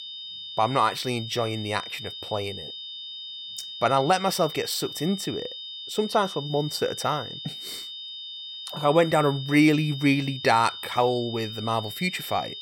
but I'm not actually enjoying the action of playing it. But I let myself get sucked into it sometimes for months at a time. so I went down a really really dark hole with the Marvel Future Fight.